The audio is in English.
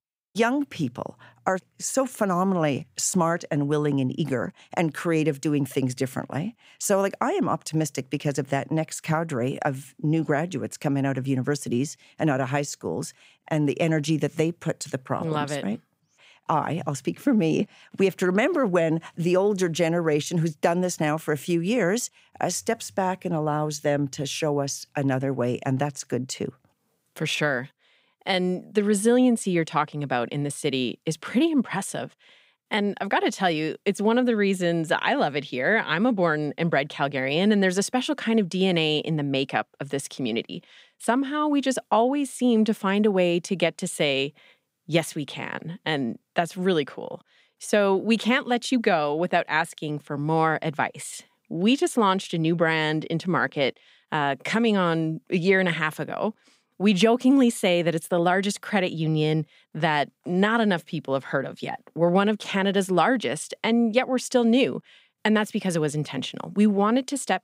Young people are so phenomenally smart and willing and eager and creative doing things differently. So like, I am optimistic because of that next cadre of new graduates coming out of universities and out of high schools and the energy that they put to the problems, right? Love it. Right? I I'll speak for me. We have to remember when the older generation, who's done this now for a few years, uh, steps back and allows them to show us another way, and that's good too, for sure. And the resiliency you're talking about in the city is pretty impressive. And I've got to tell you, it's one of the reasons I love it here. I'm a born and bred Calgarian, and there's a special kind of DNA in the makeup of this community. Somehow, we just always seem to find a way to get to say. Yes, we can. And that's really cool. So we can't let you go without asking for more advice. We just launched a new brand into market uh, coming on a year and a half ago. We jokingly say that it's the largest credit union that not enough people have heard of yet. We're one of Canada's largest, and yet we're still new. And that's because it was intentional. We wanted to step